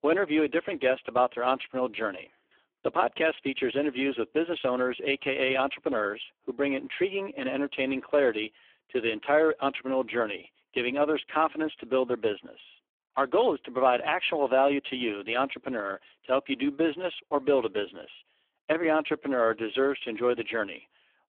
will interview a different guest about their entrepreneurial journey the podcast features interviews with business owners aka entrepreneurs who bring an intriguing and entertaining clarity to the entire entrepreneurial journey giving others confidence to build their business our goal is to provide actionable value to you, the entrepreneur, to help you do business or build a business. Every entrepreneur deserves to enjoy the journey.